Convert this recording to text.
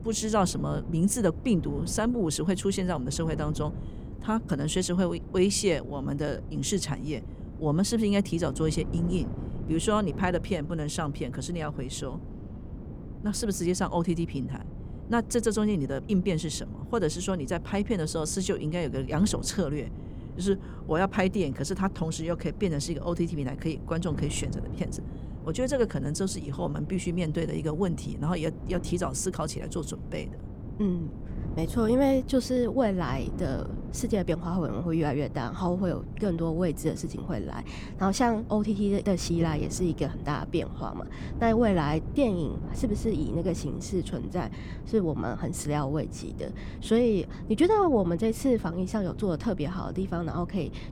不知道什么名字的病毒三不五十会出现在我们的社会当中，它可能随时会威威胁我们的影视产业。我们是不是应该提早做一些因应？比如说，你拍的片不能上片，可是你要回收。那是不是直接上 OTT 平台？那在这,这中间你的应变是什么？或者是说你在拍片的时候，是就应该有个两手策略，就是我要拍影，可是它同时又可以变成是一个 OTT 平台，可以观众可以选择的片子。我觉得这个可能就是以后我们必须面对的一个问题，然后也要,要提早思考起来做准备的。嗯。没错，因为就是未来的世界的变化会可能会越来越大，然后会有更多未知的事情会来，然后像 O T T 的袭来也是一个很大的变化嘛。那未来电影是不是以那个形式存在，是我们很始料未及的。所以你觉得我们这次防疫上有做的特别好的地方，然后可以